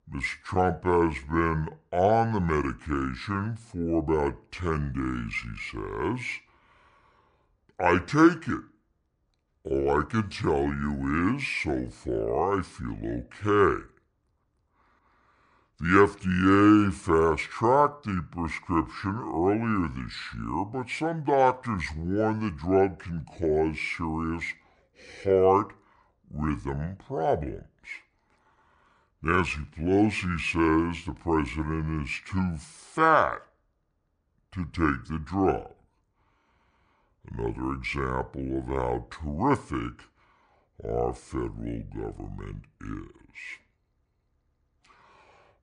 Mr. Trump has been on the medication for about 10 days, he says. I take it. All I can tell you is so far, I feel okay. The FDA fast-tracked the prescription earlier this year, but some doctors warn the drug can cause serious heart rhythm problems. Nancy Pelosi says the president is too fat to take the drug. Another example of how terrific our federal government is.